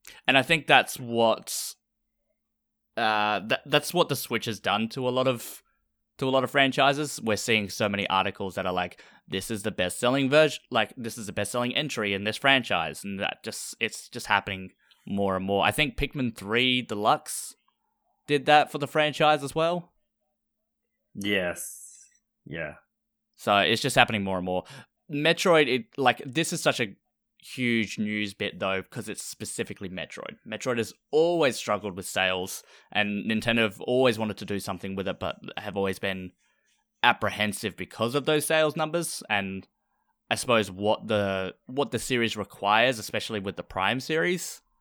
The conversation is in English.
And I think that's what uh th- that's what the Switch has done to a lot of to a lot of franchises. We're seeing so many articles that are like this is the best selling version, like this is the best selling entry in this franchise and that just it's just happening. More and more, I think Pikmin Three Deluxe did that for the franchise as well. Yes, yeah. So it's just happening more and more. Metroid, it, like this, is such a huge news bit though, because it's specifically Metroid. Metroid has always struggled with sales, and Nintendo have always wanted to do something with it, but have always been apprehensive because of those sales numbers and I suppose what the what the series requires, especially with the Prime series